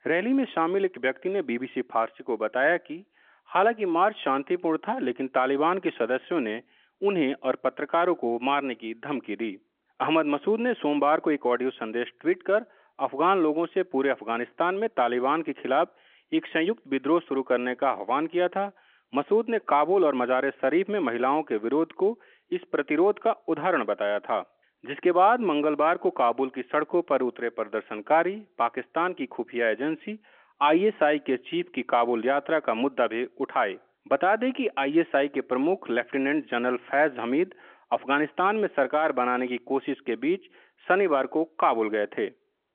rally में शामिल एक व्यक्ति ने बीबीसी फारसी को बताया कि हालांकि मार्च शांतिपूर्ण था लेकिन तालिबान के सदस्यों ने उन्हें और पत्रकारों को मारने की धमकी दी अहमद मसूद ने सोमवार को एक ऑडियो संदेश ट्वीट कर अफगान लोगों से पूरे अफगानिस्तान में तालिबान के खिलाफ एक संयुक्त विद्रोह शुरू करने का आह्वान किया था मसूद ने काबुल और मजार शरीफ में महिलाओं के विरोध को इस प्रतिरोध का उदाहरण बताया था जिसके बाद मंगलवार को काबुल की सड़कों पर उतरे प्रदर्शनकारी पाकिस्तान की खुफिया एजेंसी आईएसआई के चीफ की काबुल यात्रा का मुद्दा भी उठाए बता दें कि आईएसआई के प्रमुख लेफ्टिनेंट जनरल फैज़ हमीद अफगानिस्तान में सरकार बनाने की कोशिश के बीच शनिवार को काबुल गए थे